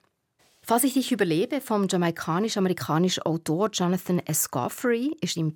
kann. ich dich überlebe» vom jamaikanisch-amerikanischen Autor Jonathan Escoffery ist im